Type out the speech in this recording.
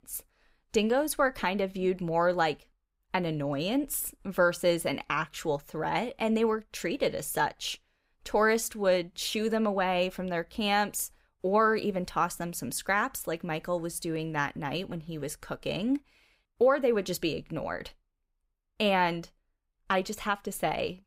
Dingoes were kind of viewed more like an annoyance versus an actual threat, and they were treated as such. Tourists would shoo them away from their camps or even toss them some scraps like Michael was doing that night when he was cooking or they would just be ignored and i just have to say